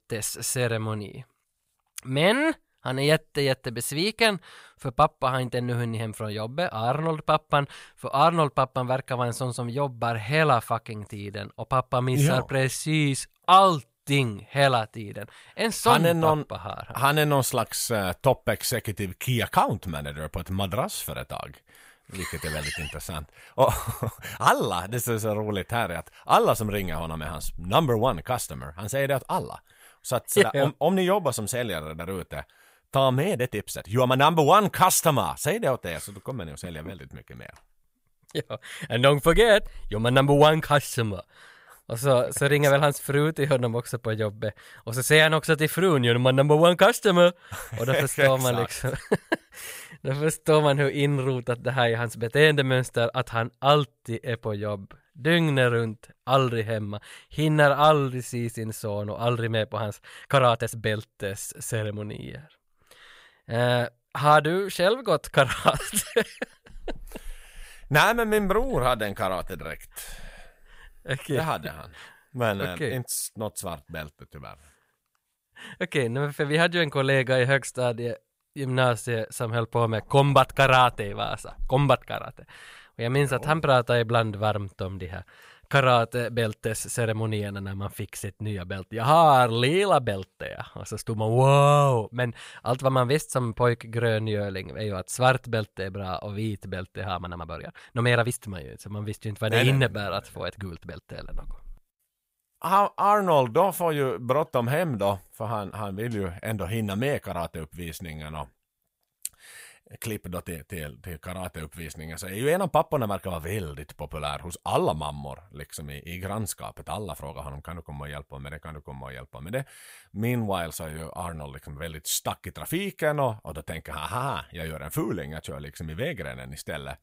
Men han är jätte, besviken, för pappa har inte ännu hunnit hem från jobbet, Arnold pappan. För Arnold pappan verkar vara en sån som jobbar hela fucking tiden. Och pappa missar ja. precis allting hela tiden. En sån han pappa någon, han. han är någon slags uh, top executive key account manager på ett madrassföretag. Vilket är väldigt intressant. Och alla, det som är så roligt här är att alla som ringer honom är hans number one customer. Han säger det åt alla. Så att sådär, yeah, yeah. Om, om ni jobbar som säljare där ute, ta med det tipset. You are my number one customer! Säg det åt er så då kommer ni att sälja väldigt mycket mer. Yeah. And don't forget, you are my number one customer! Och så, så ringer Exakt. väl hans fru till honom också på jobbet. Och så säger han också till frun, you are my number one customer! Och då förstår man liksom... Då förstår man hur inrotat det här är hans beteendemönster, att han alltid är på jobb, dygnet runt, aldrig hemma, hinner aldrig se sin son och aldrig med på hans karatesbältesceremonier. Uh, har du själv gått karate? Nej, men min bror hade en karate direkt okay. Det hade han. Men uh, okay. inte något svart bälte tyvärr. Okej, okay, för vi hade ju en kollega i högstadiet gymnasie som höll på med combat karate i Vasa. Combat karate. Och jag minns att jo. han pratade ibland varmt om de här ceremonierna när man fick sitt nya bälte. Jag har lila bälte Och så stod man wow. Men allt vad man visste som pojk är ju att svart bälte är bra och vit bälte har man när man börjar. Nå mera visste man ju inte. Så man visste ju inte vad nej, det nej, innebär nej, nej. att få ett gult bälte eller något. Arnold då får ju bråttom hem då, för han, han vill ju ändå hinna med karateuppvisningen och klipp då till, till, till karateuppvisningen. Så är ju en av papporna verkar vara väldigt populär hos alla mammor liksom i, i grannskapet. Alla frågar honom, kan du komma och hjälpa mig? Det kan du komma och hjälpa mig? Det. Meanwhile så är ju Arnold liksom väldigt stack i trafiken och, och då tänker han, jag gör en fuling, jag kör liksom i vägrenen istället.